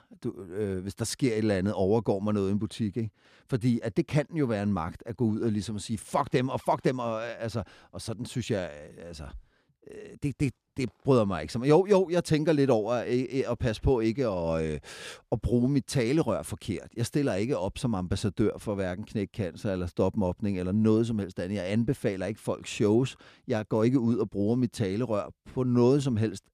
Øh, hvis der sker et eller andet, overgår mig noget i en butik, ikke? Fordi at det kan jo være en magt, at gå ud og ligesom at sige, fuck dem, og fuck dem, og, altså, og sådan synes jeg, altså... Øh, det, det, det bryder mig ikke. Jo, jo, jeg tænker lidt over eh, at passe på ikke at, eh, at bruge mit talerør forkert. Jeg stiller ikke op som ambassadør for hverken knækkancer eller stopmåbning eller noget som helst andet. Jeg anbefaler ikke folk shows. Jeg går ikke ud og bruger mit talerør på noget som helst